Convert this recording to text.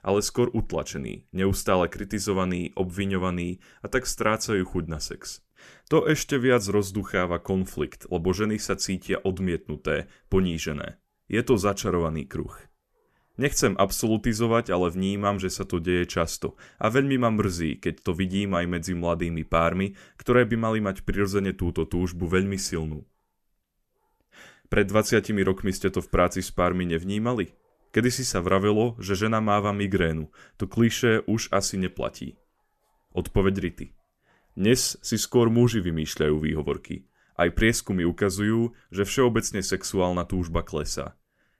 ale skôr utlačení, neustále kritizovaní, obviňovaní a tak strácajú chuť na sex. To ešte viac rozducháva konflikt, lebo ženy sa cítia odmietnuté, ponížené. Je to začarovaný kruh. Nechcem absolutizovať, ale vnímam, že sa to deje často a veľmi ma mrzí, keď to vidím aj medzi mladými pármi, ktoré by mali mať prirodzene túto túžbu veľmi silnú. Pred 20 rokmi ste to v práci s pármi nevnímali? Kedy si sa vravelo, že žena máva migrénu, to klišé už asi neplatí. Odpoveď Rity. Dnes si skôr muži vymýšľajú výhovorky. Aj prieskumy ukazujú, že všeobecne sexuálna túžba klesá.